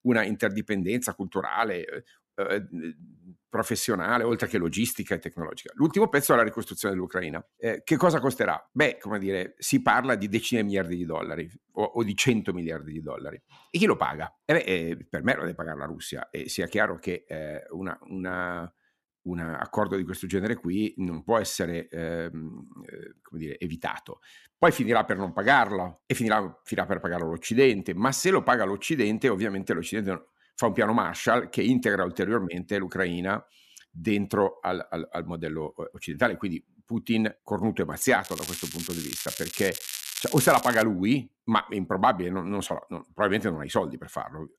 una interdipendenza culturale, eh, eh, professionale, oltre che logistica e tecnologica. L'ultimo pezzo è la ricostruzione dell'Ucraina. Eh, che cosa costerà? Beh, come dire, si parla di decine di miliardi di dollari o, o di cento miliardi di dollari. E chi lo paga? Eh beh, eh, per me lo deve pagare la Russia e eh, sia chiaro che eh, una... una un accordo di questo genere qui non può essere eh, come dire, evitato. Poi finirà per non pagarlo e finirà, finirà per pagarlo l'Occidente, ma se lo paga l'Occidente, ovviamente l'Occidente fa un piano Marshall che integra ulteriormente l'Ucraina dentro al, al, al modello occidentale. quindi Putin cornuto e maziato da questo punto di vista, perché cioè o se la paga lui, ma improbabile, non, non so, probabilmente non ha i soldi per farlo